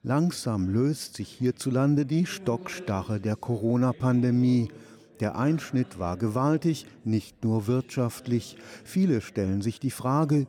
Langsam löst sich hierzulande die Stockstarre der Corona-Pandemie. Der Einschnitt war gewaltig, nicht nur wirtschaftlich. Viele stellen sich die Frage,